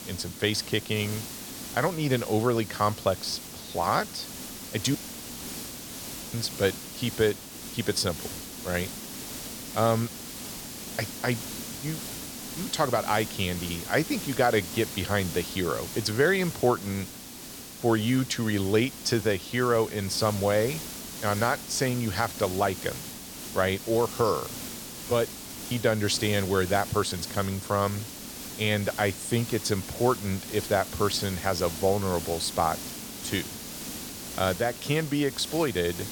and some face kicking. I don't need an overly complex plot. I do turns, but keep it keep it simple, right? Um, I, I, you, you talk about eye candy. I think you got to get behind the hero. It's very important for you to relate to the hero in some way. Now, I'm not saying you have to like him, right, or her, but need to understand where that person's coming from. And I think it's important if that person has a vulnerable spot too. Uh, that can be exploited